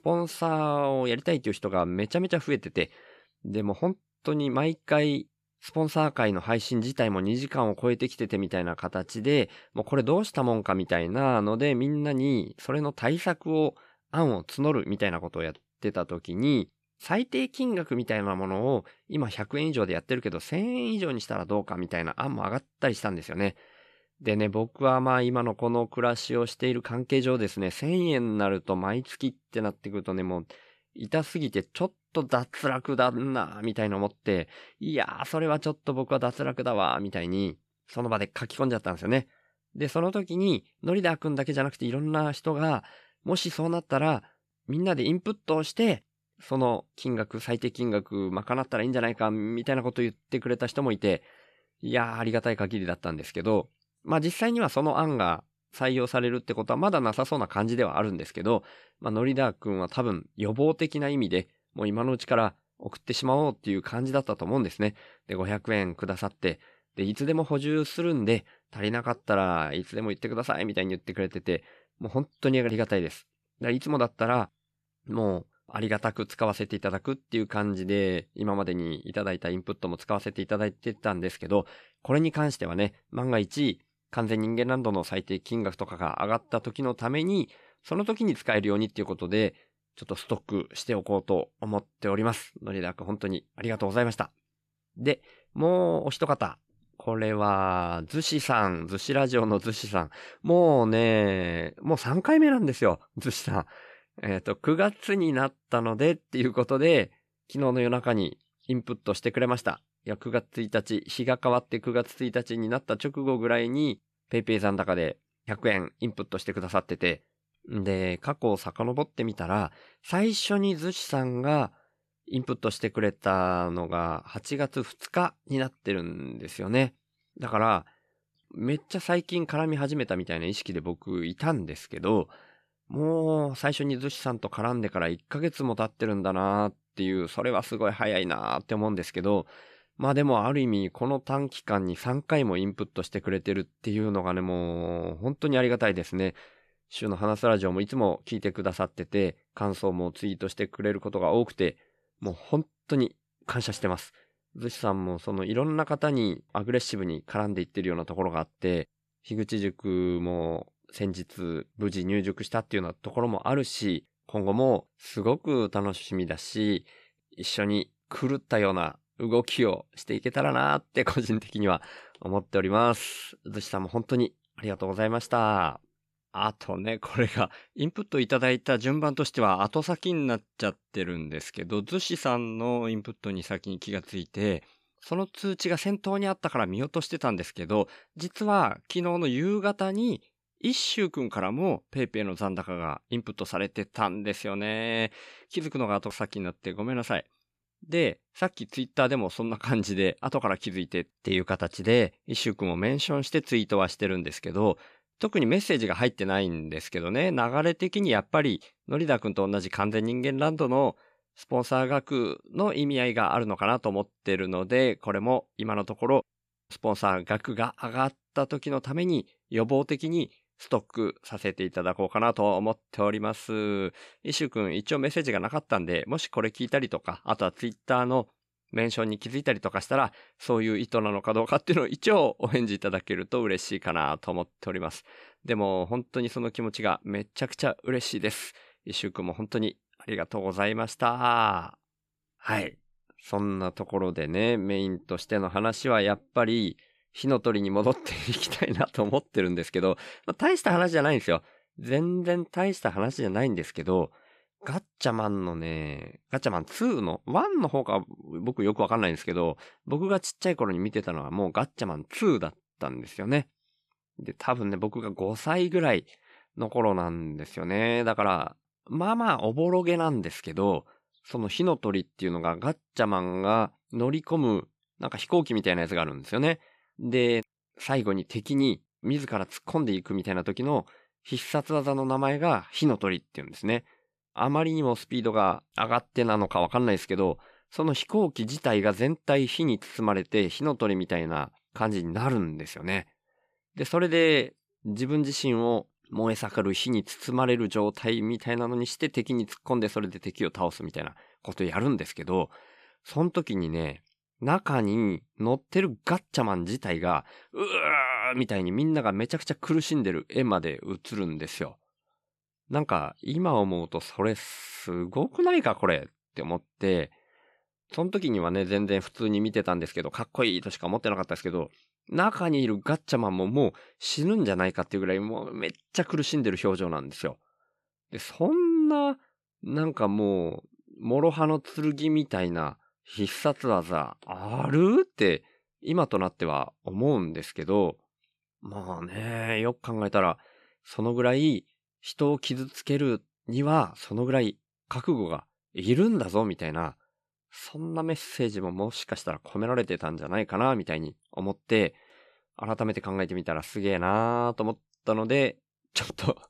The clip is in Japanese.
ポンサーをやりたいっていう人がめちゃめちゃ増えてて、でも本当に毎回、スポンサー会の配信自体も2時間を超えてきててみたいな形で、もうこれどうしたもんかみたいなので、みんなにそれの対策を、案を募るみたいなことをやってた時に、最低金額みたいなものを今100円以上でやってるけど、1000円以上にしたらどうかみたいな案も上がったりしたんですよね。でね、僕はまあ今のこの暮らしをしている関係上ですね、1000円になると毎月ってなってくるとね、もう、痛すぎて、ちょっと脱落だんなみたいな思って、いやーそれはちょっと僕は脱落だわーみたいに、その場で書き込んじゃったんですよね。で、その時に、ノリダー君だけじゃなくて、いろんな人が、もしそうなったら、みんなでインプットをして、その金額、最低金額、賄、まあ、かなったらいいんじゃないか、みたいなこと言ってくれた人もいて、いやーありがたい限りだったんですけど、まあ、実際にはその案が、採用されるってことはまだなさそうな感じではあるんですけど、ま、ノリダー君は多分予防的な意味で、もう今のうちから送ってしまおうっていう感じだったと思うんですね。で、500円くださって、で、いつでも補充するんで、足りなかったらいつでも言ってくださいみたいに言ってくれてて、もう本当にありがたいです。いつもだったら、もうありがたく使わせていただくっていう感じで、今までにいただいたインプットも使わせていただいてたんですけど、これに関してはね、万が一、完全人間ランドの最低金額とかが上がった時のために、その時に使えるようにっていうことで、ちょっとストックしておこうと思っております。のりだく本当にありがとうございました。で、もうお一方。これは、ずしさん。ずしラジオのずしさん。もうね、もう3回目なんですよ。ずしさん。えっ、ー、と、9月になったのでっていうことで、昨日の夜中にインプットしてくれました。いや9月1日、日が変わって9月1日になった直後ぐらいに、ペイペイ a y 残高で100円インプットしてくださってて、で、過去を遡ってみたら、最初にずしさんがインプットしてくれたのが8月2日になってるんですよね。だから、めっちゃ最近絡み始めたみたいな意識で僕いたんですけど、もう最初にずしさんと絡んでから1ヶ月も経ってるんだなーっていう、それはすごい早いなーって思うんですけど、まあでもある意味この短期間に3回もインプットしてくれてるっていうのがねもう本当にありがたいですね。週の話すラジオもいつも聞いてくださってて感想もツイートしてくれることが多くてもう本当に感謝してます。ズシさんもそのいろんな方にアグレッシブに絡んでいってるようなところがあって、樋口塾も先日無事入塾したっていうようなところもあるし、今後もすごく楽しみだし、一緒に狂ったような動きをしていけたらなーって個人的には思っております。ずしさんも本当にありがとうございました。あとね、これがインプットいただいた順番としては後先になっちゃってるんですけど、ずしさんのインプットに先に気がついて、その通知が先頭にあったから見落としてたんですけど、実は昨日の夕方に一周君からもペ a ペ p の残高がインプットされてたんですよね。気づくのが後先になってごめんなさい。で、さっきツイッターでもそんな感じで、後から気づいてっていう形で、一周君をメンションしてツイートはしてるんですけど、特にメッセージが入ってないんですけどね、流れ的にやっぱり、ノリダ君と同じ完全人間ランドのスポンサー額の意味合いがあるのかなと思ってるので、これも今のところ、スポンサー額が上がった時のために、予防的に、ストックさせていただこうかなと思っております。一く君一応メッセージがなかったんで、もしこれ聞いたりとか、あとはツイッターのメンションに気づいたりとかしたら、そういう意図なのかどうかっていうのを一応お返事いただけると嬉しいかなと思っております。でも本当にその気持ちがめちゃくちゃ嬉しいです。一く君も本当にありがとうございました。はい。そんなところでね、メインとしての話はやっぱり、火の鳥に戻っていきたいなと思ってるんですけど、まあ、大した話じゃないんですよ。全然大した話じゃないんですけど、ガッチャマンのね、ガッチャマン2の、1の方か、僕よくわかんないんですけど、僕がちっちゃい頃に見てたのはもうガッチャマン2だったんですよね。で、多分ね、僕が5歳ぐらいの頃なんですよね。だから、まあまあ、おぼろげなんですけど、その火の鳥っていうのがガッチャマンが乗り込む、なんか飛行機みたいなやつがあるんですよね。で、最後に敵に自ら突っ込んでいくみたいな時の必殺技の名前が火の鳥っていうんですね。あまりにもスピードが上がってなのかわかんないですけど、その飛行機自体が全体火に包まれて火の鳥みたいな感じになるんですよね。で、それで自分自身を燃え盛る火に包まれる状態みたいなのにして敵に突っ込んでそれで敵を倒すみたいなことをやるんですけど、その時にね、中に乗ってるガッチャマン自体が、うわーみたいうにみんながめちゃくちゃ苦しんでる絵まで映るんですよ。なんか今思うとそれすごくないかこれって思って、その時にはね全然普通に見てたんですけど、かっこいいとしか思ってなかったですけど、中にいるガッチャマンももう死ぬんじゃないかっていうぐらいもうめっちゃ苦しんでる表情なんですよ。で、そんな、なんかもう、諸刃の剣みたいな、必殺技あるって今となっては思うんですけどまあねよく考えたらそのぐらい人を傷つけるにはそのぐらい覚悟がいるんだぞみたいなそんなメッセージももしかしたら込められてたんじゃないかなみたいに思って改めて考えてみたらすげえなーと思ったのでちょっと